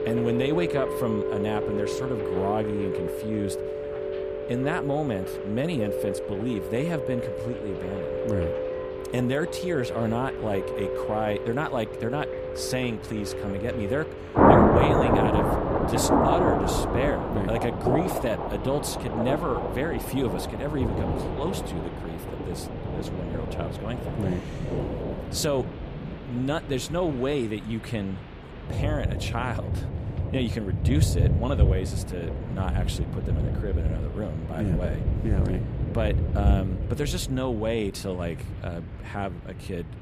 And when they wake up from a nap and they're sort of groggy and confused, in that moment, many infants believe they have been completely abandoned. Right. And their tears are not like a cry. They're not like they're not saying, "Please come and get me." They're they're wailing out of utter despair, like a grief that adults could never, very few of us could ever even come close to the grief that this this one year old child is going through. So, there's no way that you can parent a child. You know, you can reduce it. One of the ways is to not actually put them in a crib in another room. By the way, yeah, right. But um, but there's just no way to like uh, have a kid